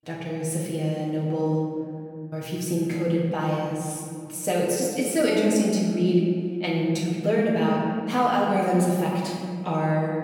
dr sophia noble or if you've seen coded bias so it's just it's so interesting to read and to learn about how algorithms affect our